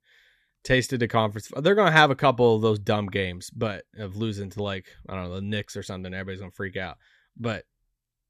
tasted the conference. They're going to have a couple of those dumb games, but of losing to like, I don't know, the Knicks or something. Everybody's going to freak out. But